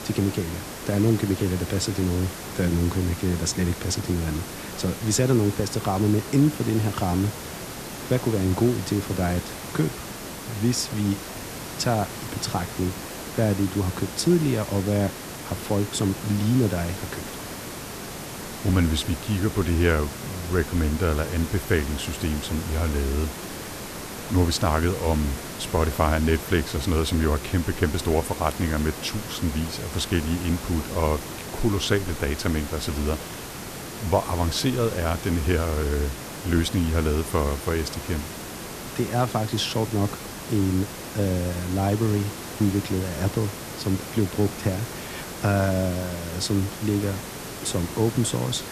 til kemikalier. Der er nogle kemikalier, der passer til noget. Der er nogle kemikalier, der slet ikke passer til noget andet. Så vi sætter nogle faste rammer med. Inden for den her ramme, hvad kunne være en god idé for dig at købe, hvis vi tager i betragtning, hvad er det, du har købt tidligere, og hvad har folk, som ligner dig, har købt? Og hvis vi kigger på det her recommender- eller anbefalingssystem, som I har lavet. Nu har vi snakket om Spotify og Netflix og sådan noget, som jo har kæmpe, kæmpe store forretninger med tusindvis af forskellige input og kolossale datamængder osv. Hvor avanceret er den her øh løsning, I har lavet for for SDK. Det er faktisk short nok en uh, library udviklet af Apple, som der bliver brugt her, uh, som ligger som open source.